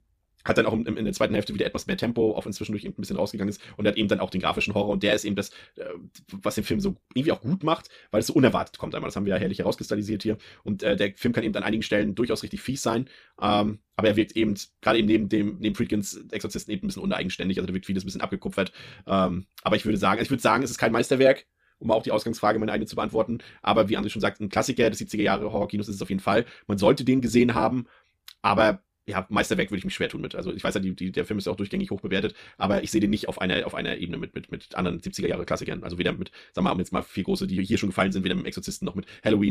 hat dann auch in, in, in der zweiten Hälfte wieder etwas mehr Tempo, auf durch eben ein bisschen rausgegangen ist und er hat eben dann auch den grafischen Horror und der ist eben das, äh, was den Film so irgendwie auch gut macht, weil es so unerwartet kommt einmal. Das haben wir ja herrlich herauskristallisiert hier. Und äh, der Film kann eben an einigen Stellen durchaus richtig fies sein. Ähm, aber er wirkt eben, gerade eben neben dem, neben Friedkins Exorzisten, eben ein bisschen uneigenständig. Also da wirkt vieles ein bisschen abgekupfert. Ähm, aber ich würde sagen, also ich würde sagen, es ist kein Meisterwerk, um auch die Ausgangsfrage meine eigene zu beantworten. Aber wie André schon sagt, ein Klassiker des 70er Jahre Horrorkinos ist es auf jeden Fall. Man sollte den gesehen haben, aber ja, Meisterwerk würde ich mich schwer tun mit. Also ich weiß ja, die, die, der Film ist ja auch durchgängig hoch bewertet, aber ich sehe den nicht auf einer, auf einer Ebene mit, mit, mit anderen 70er Jahre Klassikern. Also weder mit, sagen mal, um jetzt mal vier große, die hier schon gefallen sind, weder mit dem Exorzisten, noch mit